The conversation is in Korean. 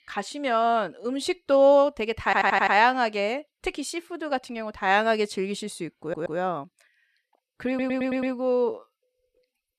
가시면 음식도 되게 다양하게, 특히 씨푸드 같은 경우 다양하게 즐기실 수 있고요. 그리고